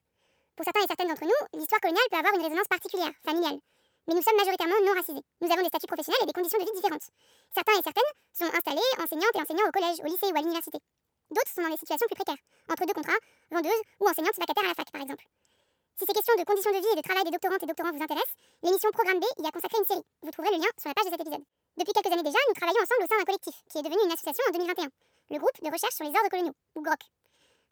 Pour certains et certaines d'entre nous, l'histoire coloniale peut avoir une résonance particulière, familiale. Mais nous sommes majoritairement non racisés. Nous avons des statuts professionnels et des conditions de vie différentes. Certains et certaines sont installés, enseignantes et enseignants au collège, au lycée ou à l'université. D'autres sont dans des situations plus précaires, entre deux contrats, vendeuses ou enseignantes vacataires à la fac par exemple. Si ces questions de conditions de vie et de travail des doctorantes et doctorants vous intéressent, l'émission Programme B y a consacré une série. Vous trouverez le lien sur la page de cet épisode. Depuis quelques années déjà, nous travaillons ensemble au sein d'un collectif, qui est devenu une association en 2021, le groupe de recherche sur les ordres coloniaux, ou GROC.